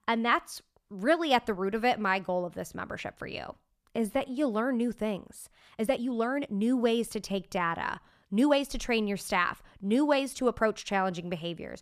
and that's really at the root of it my goal of this membership for you is that you learn new things is that you learn new ways to take data new ways to train your staff new ways to approach challenging